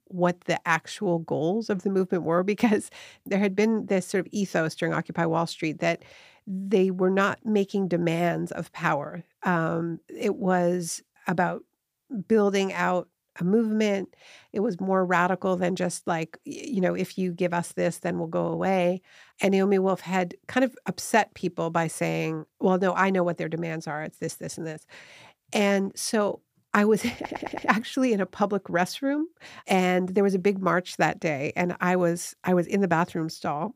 what the actual goals of the movement were because there had been this sort of ethos during Occupy Wall Street that they were not making demands of power, um, it was about building out a movement it was more radical than just like you know if you give us this then we'll go away and Naomi Wolf had kind of upset people by saying well no i know what their demands are it's this this and this and so i was actually in a public restroom and there was a big march that day and i was i was in the bathroom stall